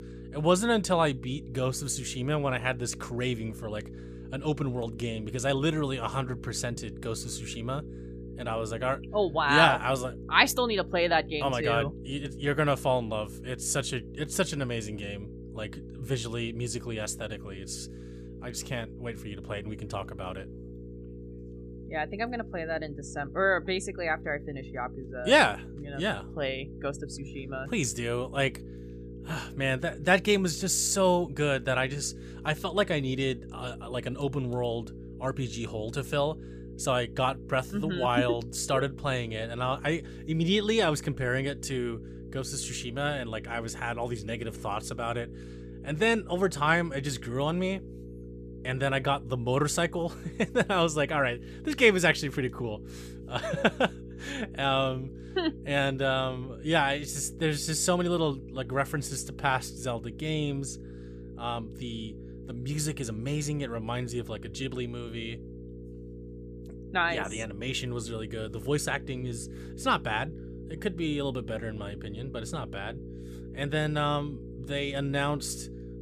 It wasn't until I beat Ghost of Tsushima when I had this craving for like an open world game because I literally a hundred percented Ghost of Tsushima, and I was like, All right. "Oh wow!" Yeah, I was like, "I still need to play that game." Oh too. my god, you're gonna fall in love. It's such a it's such an amazing game, like visually, musically, aesthetically. It's I just can't wait for you to play it and we can talk about it. Yeah, I think I'm gonna play that in December, or basically after I finish Yakuza. Yeah, I'm gonna yeah. Play Ghost of Tsushima. Please do like. Oh, man, that, that game was just so good that I just I felt like I needed uh, like an open world RPG hole to fill. So I got Breath of the mm-hmm. Wild, started playing it, and I, I immediately I was comparing it to Ghost of Tsushima and like I was had all these negative thoughts about it. And then over time it just grew on me and then I got the motorcycle and then I was like, all right, this game is actually pretty cool. Uh- um and um yeah it's just there's just so many little like references to past Zelda games um the the music is amazing it reminds me of like a Ghibli movie nice yeah the animation was really good the voice acting is it's not bad it could be a little bit better in my opinion but it's not bad and then um they announced